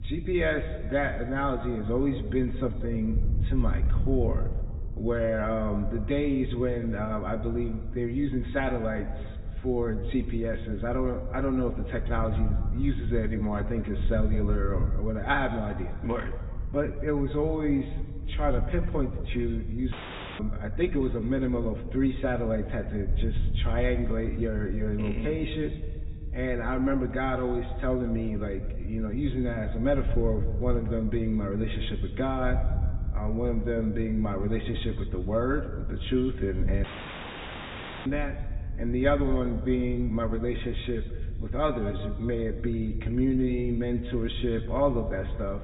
GPS that analogy has always been something to my core. Where um, the days when uh, I believe they were using satellites for gpss, i don't I don't know if the technology uses it anymore. I think it's cellular or whatever. I have no idea Word. but it was always trying to pinpoint you using um I think it was a minimum of three satellites had to just triangulate your your location. Mm. And I remember God always telling me, like, you know, using that as a metaphor of one of them being my relationship with God. Uh, one of them being my relationship with the word, with the truth, and, and, understand that. And the other one being my relationship with others. May it be community, mentorship, all of that stuff.